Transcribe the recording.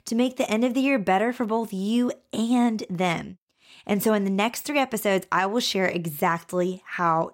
to make the end of the year better for both you and them. And so in the next three episodes I will share exactly how